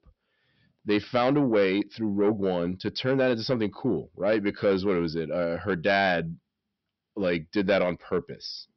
They found a way through Rogue One to turn that into something cool, right? Because what was it? Uh, her dad like did that on purpose